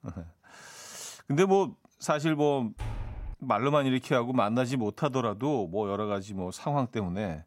웃음> 근데 뭐 사실 뭐 말로만 이렇게 하고 만나지 못하더라도 뭐 여러 가지 뭐 상황 때문에